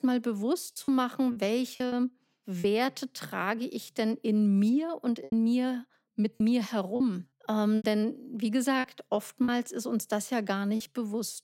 bewusst zu machen, welche... Werte trage ich denn in mir und in mir mit mir herum? Ähm, denn wie gesagt, oftmals ist uns das ja gar nicht